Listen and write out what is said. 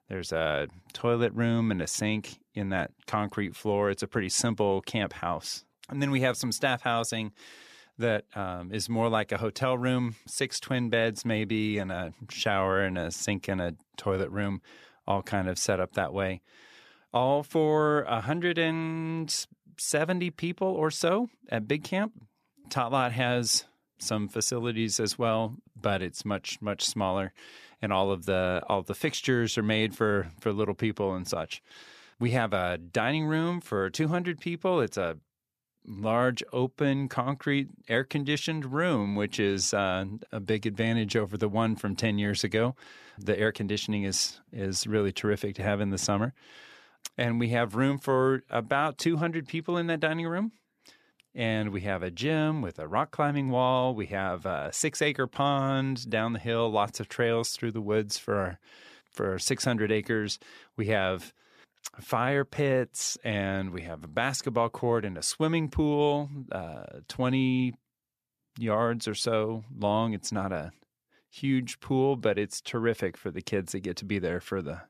there's a toilet room and a sink in that concrete floor. It's a pretty simple camp house. And then we have some staff housing that um, is more like a hotel room, six twin beds, maybe, and a shower and a sink and a toilet room, all kind of set up that way. All for 170 people or so at Big Camp. Totlot has some facilities as well but it's much much smaller and all of the all the fixtures are made for for little people and such. We have a dining room for 200 people. It's a large open concrete air conditioned room which is uh, a big advantage over the one from 10 years ago. The air conditioning is is really terrific to have in the summer. And we have room for about 200 people in that dining room. And we have a gym with a rock climbing wall. We have a six-acre pond down the hill. Lots of trails through the woods for for six hundred acres. We have fire pits and we have a basketball court and a swimming pool, uh, twenty yards or so long. It's not a huge pool, but it's terrific for the kids that get to be there for the.